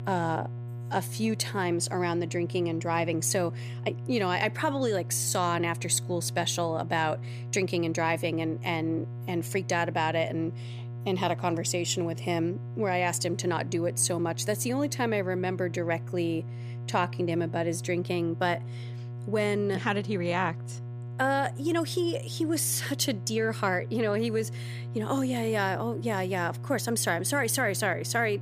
uh a few times around the drinking and driving. So, I you know, I, I probably like saw an after school special about drinking and driving and and and freaked out about it and and had a conversation with him where I asked him to not do it so much. That's the only time I remember directly talking to him about his drinking. But when How did he react? Uh, you know, he he was such a dear heart. You know, he was, you know, oh yeah, yeah, oh yeah, yeah. Of course. I'm sorry. I'm sorry, sorry, sorry, sorry,